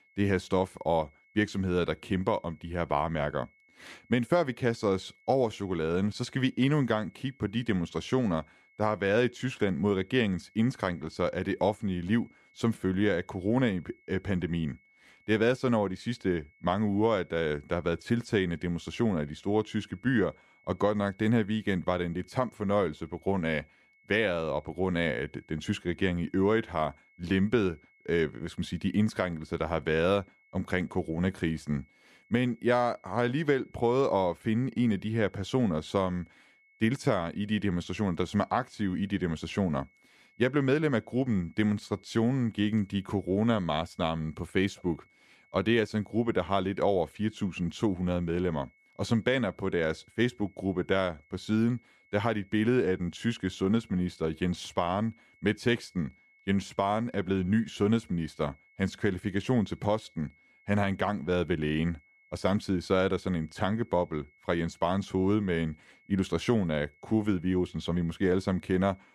det her stof og virksomheder, der kæmper om de her varemærker. Men før vi kaster os over chokoladen, så skal vi endnu en gang kigge på de demonstrationer, der har været i Tyskland mod regeringens indskrænkelser af det offentlige liv, som følger af coronapandemien. Det har været sådan over de sidste mange uger, at der, der har været tiltagende demonstrationer i de store tyske byer, og godt nok den her weekend var det en lidt tam fornøjelse på grund af vejret og på grund af, at den tyske regering i øvrigt har lempet øh, hvad skal sige, de indskrænkelser, der har været omkring coronakrisen. Men jeg har alligevel prøvet at finde en af de her personer, som deltager i de demonstrationer, der som er aktive i de demonstrationer. Jeg blev medlem af gruppen Demonstrationen gennem de corona på Facebook. Og det er altså en gruppe, der har lidt over 4.200 medlemmer. Og som banner på deres Facebook-gruppe der på siden, der har de et billede af den tyske sundhedsminister Jens Spahn med teksten Jens Spahn er blevet ny sundhedsminister. Hans kvalifikation til posten, han har engang været ved lægen. Og samtidig så er der sådan en tankeboble fra Jens Spahns hoved med en illustration af covid-virusen, som vi måske alle sammen kender.